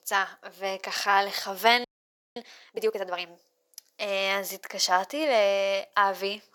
וככה לכוון בדיוק את הדברים. אז התקשרתי לאבי,